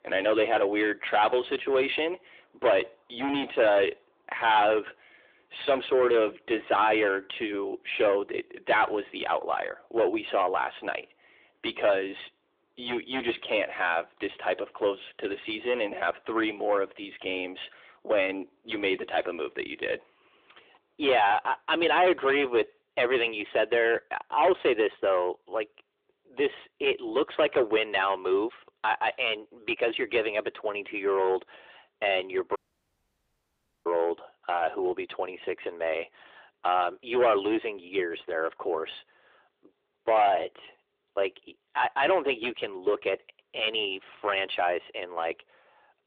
and I know they had a weird travel situation, but you need to have some sort of desire to show that that was the outlier what we saw last night because you you just can't have this type of close to the season and have three more of these games when you made the type of move that you did yeah i, I mean i agree with everything you said there i'll say this though like this it looks like a win now move i, I and because you're giving up a 22 year old and you're bringing year old uh, who will be 26 in May. Um, you are losing years there, of course, but like I, I don't think you can look at any franchise in like